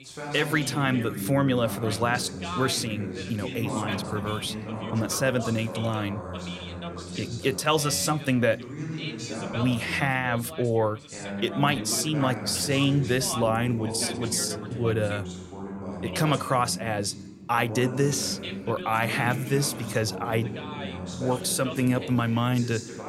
every time the formula for those last. We're seeing, you know, eight lines per verse on that seventh and eighth line. It, it tells us something that we have, or it might seem like saying this line would, would would uh it come across as I did this or I have this because I worked something up in my mind to